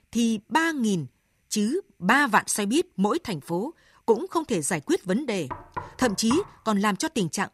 thì 3.000, chứ 3 vạn xe buýt mỗi thành phố cũng không thể giải quyết vấn đề, thậm chí còn làm cho tình trạng